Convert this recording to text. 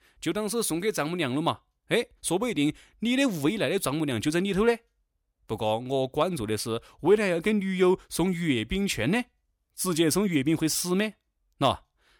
，就当是送给丈母娘了嘛。哎，说不一定你的未来的丈母娘就在里头呢。不过我关注的是，未来要给女友送月饼券呢，直接送月饼会死吗？那、哦？